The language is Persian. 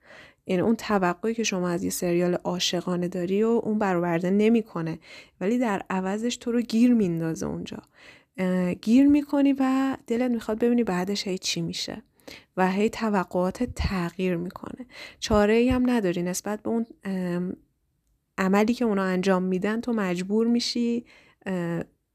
یعنی اون توقعی که شما از یه سریال عاشقانه داری و اون برورده نمیکنه ولی در عوضش تو رو گیر میندازه اونجا گیر میکنی و دلت میخواد ببینی بعدش هی چی میشه و هی توقعات تغییر میکنه چاره ای هم نداری نسبت به اون عملی که اونا انجام میدن تو مجبور میشی